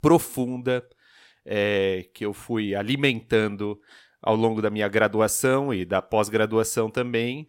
profunda é, que eu fui alimentando ao longo da minha graduação e da pós-graduação também